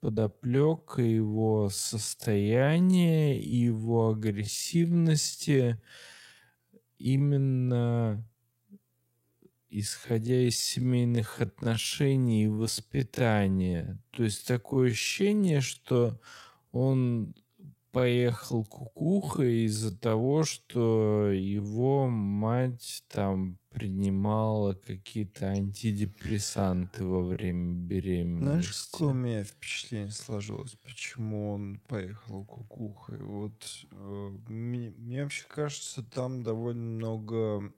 подоплека его состояния и его агрессивности именно исходя из семейных отношений и воспитания, то есть такое ощущение, что он поехал кукухой из-за того, что его мать там принимала какие-то антидепрессанты во время беременности. что у меня впечатление сложилось, почему он поехал кукухой? Вот мне, мне вообще кажется, там довольно много,